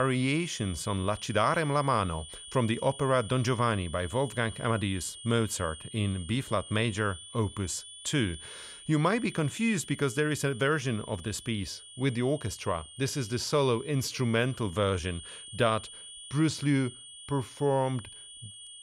on Lacidarem la mano from the opera Don Giovanni by Wolfgang Amadeus Mozart in B flat major, opus. Two, You might be confused because there is a version of this piece with the orchestra. This is the solo instrumental version that Bruce Liu performed,